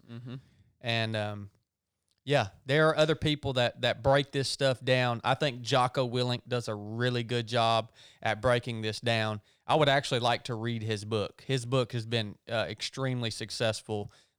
And um, yeah, there are other people that that break this stuff down. I think Jocko Willink does a really good job at breaking this down. I would actually like to read his book. His book has been uh, extremely successful,